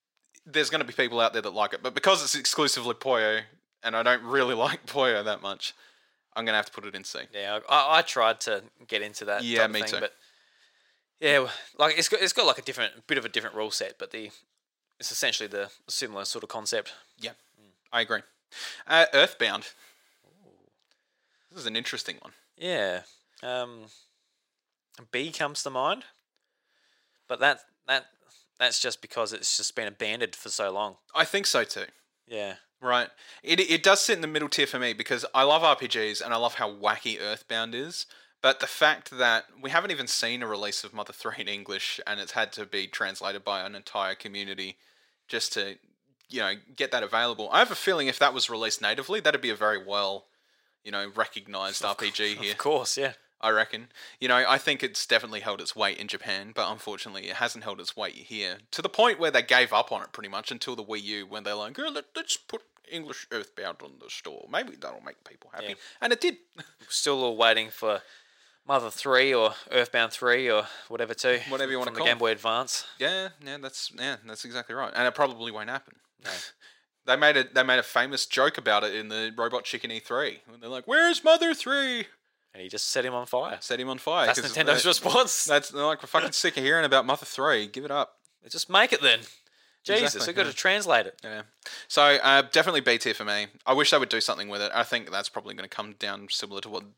there's going to be people out there that like it but because it's exclusively poyo and i don't really like poyo that much i'm gonna have to put it in c yeah i, I tried to get into that yeah me thing, too but- yeah, like it's got it's got like a different bit of a different rule set, but the it's essentially the similar sort of concept. Yeah, mm. I agree. Uh, Earthbound, Ooh. this is an interesting one. Yeah, um, B comes to mind, but that that that's just because it's just been abandoned for so long. I think so too. Yeah, right. It it does sit in the middle tier for me because I love RPGs and I love how wacky Earthbound is. But the fact that we haven't even seen a release of Mother Three in English, and it's had to be translated by an entire community just to, you know, get that available. I have a feeling if that was released natively, that'd be a very well, you know, recognised RPG course, here. Of course, yeah, I reckon. You know, I think it's definitely held its weight in Japan, but unfortunately, it hasn't held its weight here to the point where they gave up on it pretty much until the Wii U, when they're like, Girl, let, let's put English Earthbound on the store. Maybe that'll make people happy, yeah. and it did. Still, all waiting for. Mother three or Earthbound Three or whatever two. Whatever you from want to the call it. Gamboy Advance. Yeah, yeah, that's yeah, that's exactly right. And it probably won't happen. No. They made a they made a famous joke about it in the Robot Chicken E three. They're like, Where's Mother Three? And he just set him on fire. Yeah, set him on fire. That's Nintendo's that, response. That's they like, We're fucking sick of hearing about Mother Three. Give it up. They just make it then. Jesus, we've exactly. so yeah. got to translate it. Yeah. So, uh, definitely B tier for me. I wish they would do something with it. I think that's probably going to come down similar to what